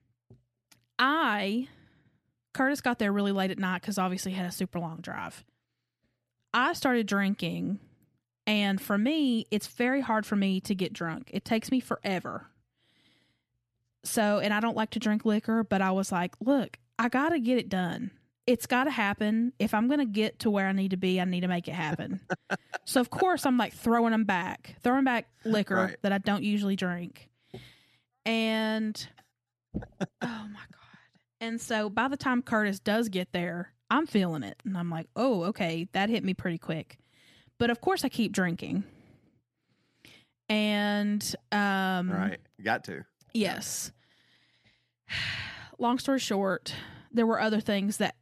i curtis got there really late at night because obviously he had a super long drive I started drinking, and for me, it's very hard for me to get drunk. It takes me forever. So, and I don't like to drink liquor, but I was like, look, I got to get it done. It's got to happen. If I'm going to get to where I need to be, I need to make it happen. so, of course, I'm like throwing them back, throwing back liquor right. that I don't usually drink. And oh my God. And so, by the time Curtis does get there, I'm feeling it. And I'm like, oh, okay, that hit me pretty quick. But of course, I keep drinking. And, um, All right, you got to. Yes. Right. Long story short, there were other things that